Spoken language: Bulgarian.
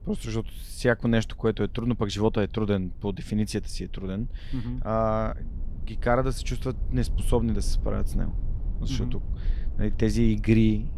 Просто защото всяко нещо, което е трудно, пък живота е труден, по дефиницията си е труден, mm-hmm. а, ги кара да се чувстват неспособни да се справят с него. Защото тези игри,